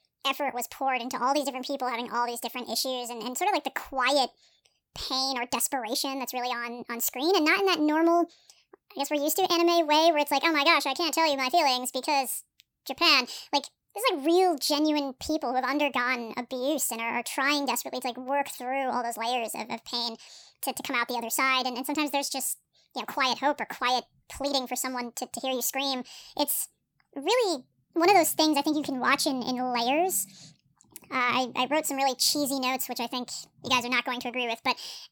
effort was poured into all these different people having all these different issues and and sort of like the quiet pain or desperation that's really on on screen and not in that normal I guess we're used to anime way where it's like oh my gosh I can't tell you my feelings because Japan like this is like real genuine people who have undergone abuse and are, are trying desperately to like work through all those layers of of pain to, to come out the other side and and sometimes there's just you know quiet hope or quiet pleading for someone to to hear you scream it's really one of those things i think you can watch in in layers uh, i i wrote some really cheesy notes which i think you guys are not going to agree with, but